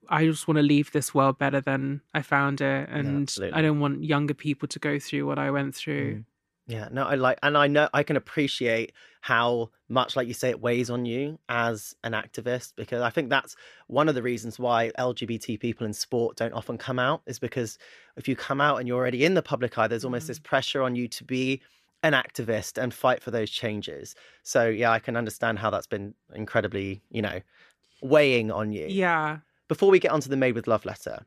I just want to leave this world better than I found it. And yeah, I don't want younger people to go through what I went through. Mm. Yeah, no, I like, and I know I can appreciate how much, like you say, it weighs on you as an activist, because I think that's one of the reasons why LGBT people in sport don't often come out. Is because if you come out and you're already in the public eye, there's almost mm. this pressure on you to be an activist and fight for those changes. So, yeah, I can understand how that's been incredibly, you know, weighing on you. Yeah. Before we get onto the made with love letter,